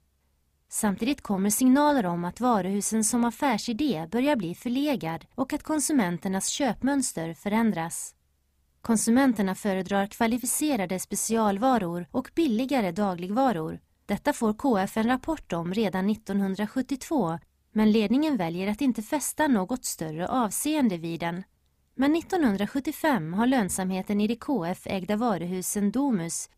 Samtidigt kommer signaler om att varuhusen som affärsidé börjar bli förlegad och att konsumenternas köpmönster förändras. Konsumenterna föredrar kvalificerade specialvaror och billigare dagligvaror. Detta får KF en rapport om redan 1972 men ledningen väljer att inte fästa något större avseende vid den. Men 1975 har lönsamheten i de KF-ägda varuhusen Domus